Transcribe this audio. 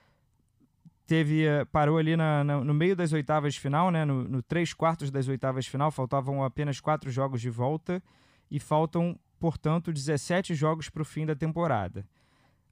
teve, parou ali na, na, no meio das oitavas de final, né, no, no três quartos das oitavas de final, faltavam apenas quatro jogos de volta, e faltam, portanto, 17 jogos para o fim da temporada.